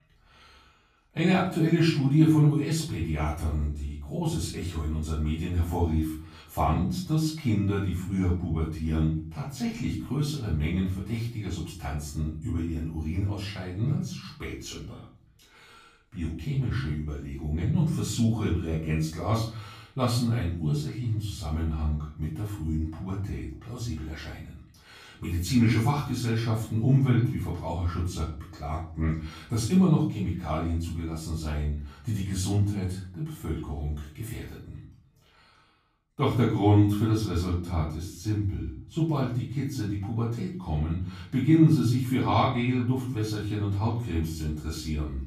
Eine aktuelle Studie von US-Pädiatern, die großes Echo in unseren Medien hervorrief, fand, dass Kinder, die früher pubertieren, tatsächlich größere Mengen verdächtiger Substanzen über ihren Urin ausscheiden als Spätzünder. Biochemische Überlegungen und Versuche im Reagenzglas lassen einen ursächlichen Zusammenhang mit der frühen Pubertät plausibel erscheinen. Medizinische Fachgesellschaften, Umwelt wie Verbraucherschützer beklagten, dass immer noch Chemikalien zugelassen seien, die die Gesundheit der Bevölkerung gefährdeten. Doch der Grund für das Resultat ist simpel. Sobald die Kids in die Pubertät kommen, beginnen sie sich für Haargel, Duftwässerchen und Hautcremes zu interessieren.